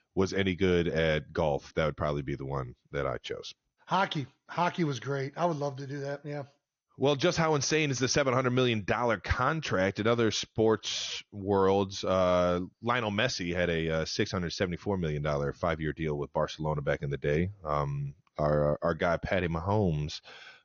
was any good at golf that would probably be the one that I chose hockey hockey was great I would love to do that yeah well just how insane is the $700 million dollar contract in other sports worlds uh, Lionel Messi had a uh, six hundred seventy four million dollar five year deal with Barcelona back in the day um, our our guy patty Mahomes.